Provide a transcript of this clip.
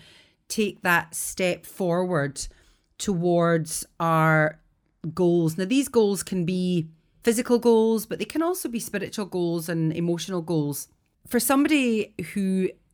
take that step forward towards our goals now these goals can be physical goals but they can also be spiritual goals and emotional goals for somebody who